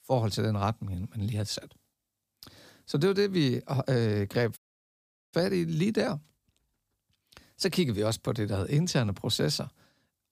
i forhold til den retning, man lige har sat. Så det var det, vi øh, greb fat i lige der. Så kigger vi også på det, der hedder interne processer.